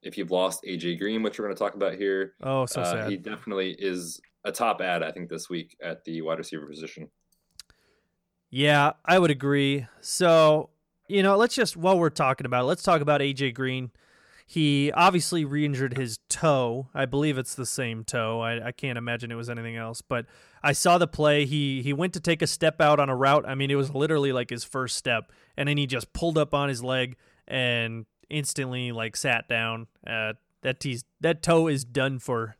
If you've lost AJ Green, which we're going to talk about here. Oh, so uh, sad. He definitely is a top ad, I think, this week at the wide receiver position. Yeah, I would agree. So, you know, let's just, while we're talking about it, let's talk about AJ Green. He obviously re injured his toe. I believe it's the same toe. I, I can't imagine it was anything else. But I saw the play. He, he went to take a step out on a route. I mean, it was literally like his first step. And then he just pulled up on his leg and instantly like sat down. Uh that tease that toe is done for.